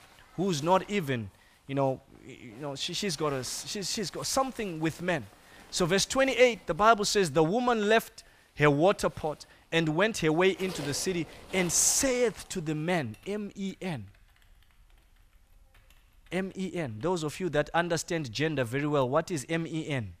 Who's not even, you know, you know she has got a she she's got something with men. So verse twenty-eight, the Bible says, the woman left her water pot and went her way into the city and saith to the men, M E N, M E N. Those of you that understand gender very well, what is M E N?